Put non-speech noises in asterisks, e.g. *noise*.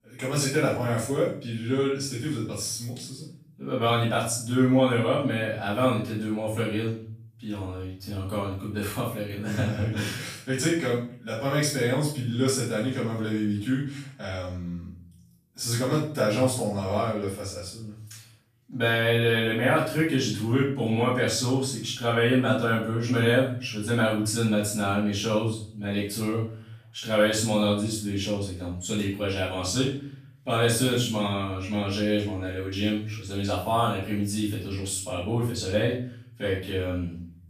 comment c'était la première fois? Puis là, cet été, vous êtes parti six mois, c'est ça? Ben, on est parti deux mois en Europe, mais avant, on était deux mois en Floride. Puis on a été encore une couple de fois en Floride. *laughs* okay. tu sais, comme la première expérience, puis là, cette année, comment vous l'avez vécu? Euh, c'est ça, Comment tu agences ton horaire là, face à ça? Là? ben le, le meilleur truc que j'ai trouvé pour moi perso, c'est que je travaillais le matin un peu. Je me lève, je faisais ma routine matinale, mes choses, ma lecture. Je travaillais sur mon ordi, sur des choses, exemple, sur des projets avancés. Par la suite, je, m'en, je mangeais, je m'en allais au gym, je faisais mes affaires. laprès midi il fait toujours super beau, il fait soleil. Fait que